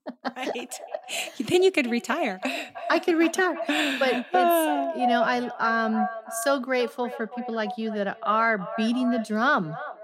Right, then you could retire. I could retire, but you know, I am so grateful for people like you that are beating the drum.